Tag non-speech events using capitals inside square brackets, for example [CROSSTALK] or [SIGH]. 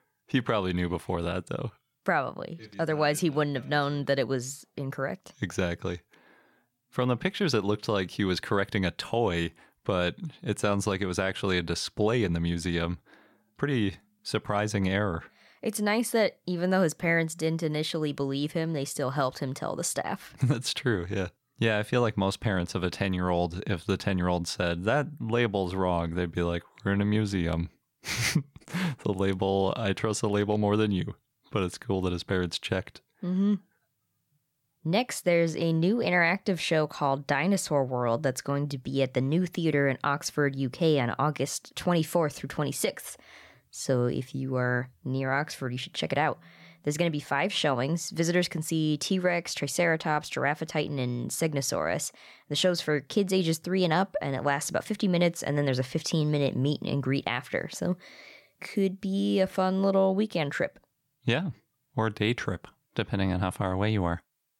he probably knew before that, though. Probably. Otherwise, not he not wouldn't done. have known that it was incorrect. Exactly. From the pictures, it looked like he was correcting a toy, but it sounds like it was actually a display in the museum. Pretty surprising error. It's nice that even though his parents didn't initially believe him, they still helped him tell the staff. [LAUGHS] That's true, yeah. Yeah, I feel like most parents of a 10 year old, if the 10 year old said, that label's wrong, they'd be like, we're in a museum. [LAUGHS] the label, I trust the label more than you, but it's cool that his parents checked. Mm-hmm. Next, there's a new interactive show called Dinosaur World that's going to be at the new theater in Oxford, UK on August 24th through 26th. So if you are near Oxford, you should check it out. There's going to be five showings. Visitors can see T Rex, Triceratops, Giraffatitan, and Cygnosaurus. The show's for kids ages three and up, and it lasts about 50 minutes, and then there's a 15 minute meet and greet after. So, could be a fun little weekend trip. Yeah, or a day trip, depending on how far away you are.